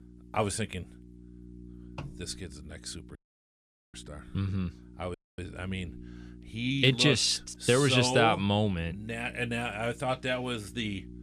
I was thinking. This kid's the next superstar. Mm-hmm. I was, I mean, he. It just there so was just that moment, nat, and I thought that was the